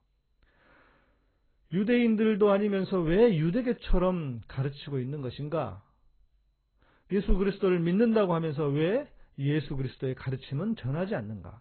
유대인들도 아니면서 왜 유대계처럼 가르치고 있는 것인가? 예수 그리스도를 믿는다고 하면서 왜 예수 그리스도의 가르침은 전하지 않는가?